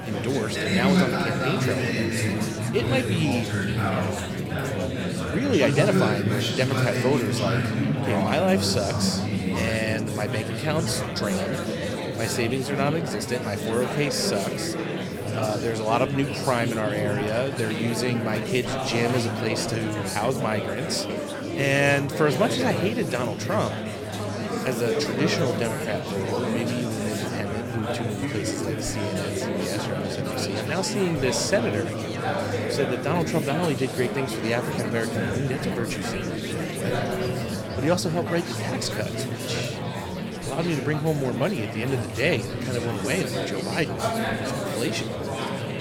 endorsed, and now is on the campaign trail with him, it might be really identifying with Democrat voters like, okay, my life sucks. And my bank account's drained. My savings are non existent. My 40K sucks. Uh, there's a lot of new crime in our area. They're using my kids' gym as a place to house migrants. And for as much as I hated Donald Trump as a traditional Democrat voter, or maybe even an independent who would tune into places like CNN, CBS, or MSNBC, I'm now seeing this senator who said that Donald Trump not only did great things for the African American community, that's a virtue single I can get with. But he also helped write the tax cuts, which allowed me to bring home more money at the end of the day. That kind of went away under Joe Biden because of inflation.